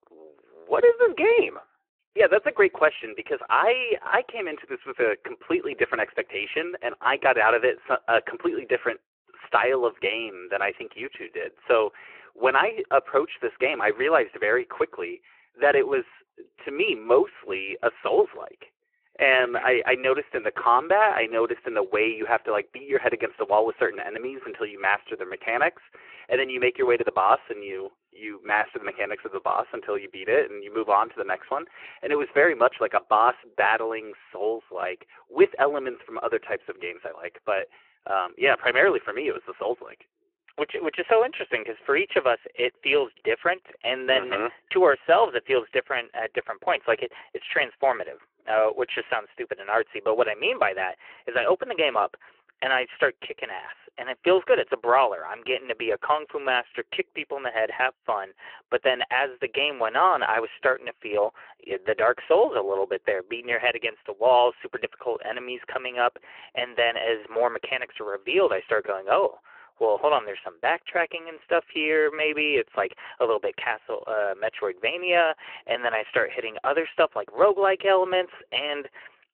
what is this game? Yeah, that's a great question because I, I came into this with a completely different expectation and I got out of it a completely different style of game than I think you two did. So when I approached this game, I realized very quickly that it was to me mostly a souls like and I, I noticed in the combat i noticed in the way you have to like beat your head against a wall with certain enemies until you master their mechanics and then you make your way to the boss and you you master the mechanics of the boss until you beat it and you move on to the next one and it was very much like a boss battling souls like with elements from other types of games i like but um, yeah primarily for me it was the souls like which which is so interesting because for each of us it feels different, and then mm-hmm. to ourselves it feels different at different points. Like it, it's transformative, uh, which just sounds stupid and artsy. But what I mean by that is I open the game up. And I start kicking ass. And it feels good. It's a brawler. I'm getting to be a Kung Fu master, kick people in the head, have fun. But then as the game went on, I was starting to feel the Dark Souls a little bit there, beating your head against a wall, super difficult enemies coming up. And then as more mechanics are revealed, I start going, Oh, well, hold on, there's some backtracking and stuff here, maybe. It's like a little bit castle uh, Metroidvania. And then I start hitting other stuff like roguelike elements and